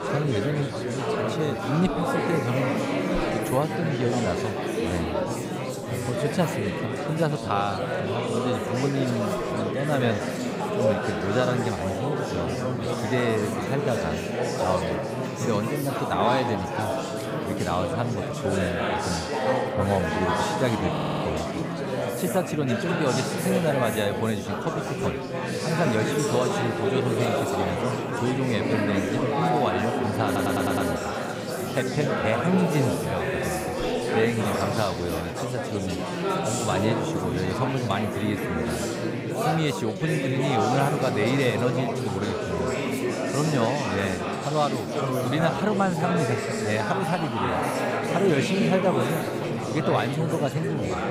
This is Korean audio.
저는 예전에 되게 자취 독립했을 때 저는 더 좋았던 기억이 나서 예 어, 좋지 않습니까? 혼자서 다좀 하고 근데 이제 부모님을 떠나면 좀 이렇게 모자란게 많이 생기죠. 진짜 기대고 살다가 나오면 근데 언젠간 또 나와야 되니까. 이렇게 나와서 하는 것도 좋은 어떤 경험 그리고 또 시작이 될 겁니다. 7475님 쫑디 어제 스승의 날을 맞이하여 보내주신 커피 쿠폰 항상 열심히 도와주시는 보조 선생님께 드리면서 조우종의 fm 대행진 홍보 완료 감사합니다. fm 대항진이라고도 하셨는데 대행진 감사하고요. 7475님 홍보 많이 해주시고 저희가 선물도 많이 드리겠습니다. 홍미혜씨 오프닝 들으니 오늘 하루가 내일의 에너지일지도 모르겠군요. 그럼요 예 하루하루 우리는 하루만 삽니다 예 하루살이들이에요 하루 열심히 살다 보면 그게 또 완성도가 생깁니다